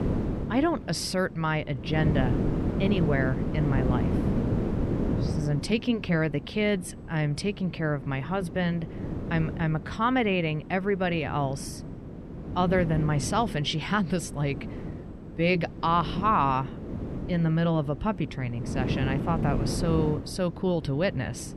"I don't assert my agenda." anywhere in my life she says i'm taking care of the kids i'm taking care of my husband i'm i'm accommodating everybody else other than myself and she had this like big aha in the middle of a puppy training session i thought that was so so cool to witness